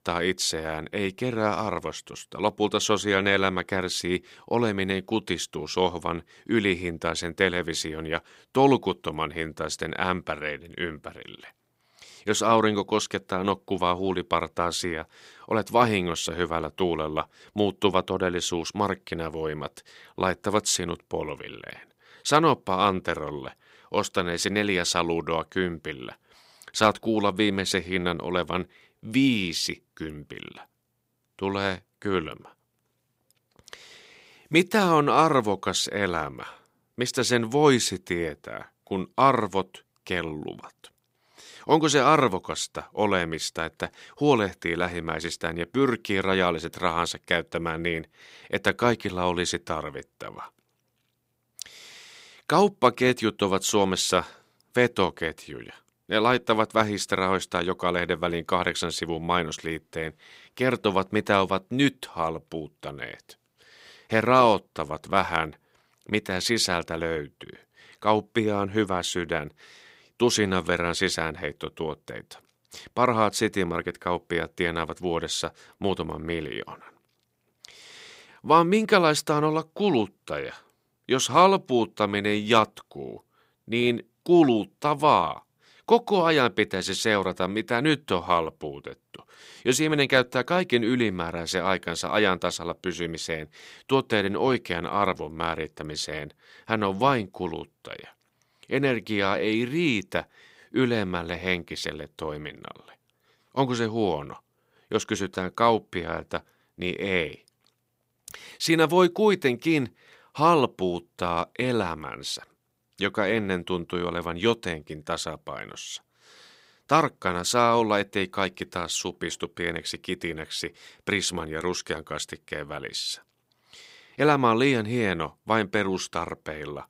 itseään, ei kerää arvostusta. Lopulta sosiaalinen elämä kärsii, oleminen kutistuu sohvan, ylihintaisen television ja tolkuttoman hintaisten ämpäreiden ympärille. Jos aurinko koskettaa nokkuvaa huulipartaasia, olet vahingossa hyvällä tuulella, muuttuva todellisuus, markkinavoimat laittavat sinut polvilleen. Sanopa Anterolle, ostaneesi neljä saludoa kympillä. Saat kuulla viimeisen hinnan olevan viisi kympillä. Tulee kylmä. Mitä on arvokas elämä? Mistä sen voisi tietää, kun arvot kelluvat? Onko se arvokasta olemista, että huolehtii lähimmäisistään ja pyrkii rajalliset rahansa käyttämään niin, että kaikilla olisi tarvittava? Kauppaketjut ovat Suomessa vetoketjuja. Ne laittavat vähistä rahoista joka lehden väliin kahdeksan sivun mainosliitteen, kertovat mitä ovat nyt halpuuttaneet. He raottavat vähän, mitä sisältä löytyy. Kauppia on hyvä sydän tusinan verran sisäänheittotuotteita. Parhaat Citymarket-kauppiaat tienaavat vuodessa muutaman miljoonan. Vaan minkälaista on olla kuluttaja? Jos halpuuttaminen jatkuu, niin kuluttavaa. Koko ajan pitäisi seurata, mitä nyt on halpuutettu. Jos ihminen käyttää kaiken ylimääräisen aikansa ajan tasalla pysymiseen, tuotteiden oikean arvon määrittämiseen, hän on vain kuluttaja. Energiaa ei riitä ylemmälle henkiselle toiminnalle. Onko se huono? Jos kysytään kauppiailta, niin ei. Siinä voi kuitenkin halpuuttaa elämänsä, joka ennen tuntui olevan jotenkin tasapainossa. Tarkkana saa olla, ettei kaikki taas supistu pieneksi kitinäksi prisman ja ruskean kastikkeen välissä. Elämä on liian hieno vain perustarpeilla